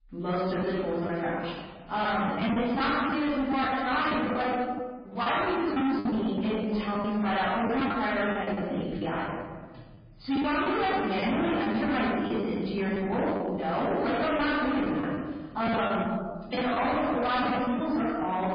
most of the tools are trash um and it's not to say that people aren't trying but like why would you come to me and tell me flat out oh we're not prioritizing an api so you want me to like manually enter my leads into your tool no like i'm not doing that um and all of a lot of these tools are all